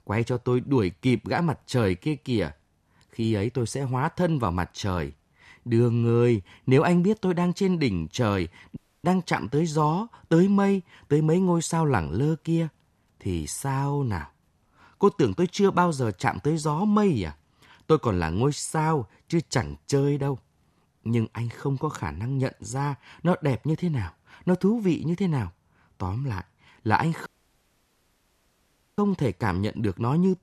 quay cho tôi đuổi kịp gã mặt trời kia kìa. Khi ấy tôi sẽ hóa thân vào mặt trời. Đường người, nếu anh biết tôi đang trên đỉnh trời, đang chạm tới gió, tới mây, tới mấy ngôi sao lẳng lơ kia, thì sao nào? Cô tưởng tôi chưa bao giờ chạm tới gió mây à? Tôi còn là ngôi sao, chứ chẳng chơi đâu. Nhưng anh không có khả năng nhận ra nó đẹp như thế nào, nó thú vị như thế nào. Tóm lại, là anh không thể cảm nhận được nó như